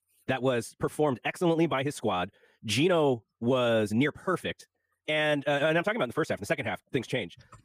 that was performed excellently by his squad gino was near perfect and uh, and I'm talking about in the first half. In the second half, things change,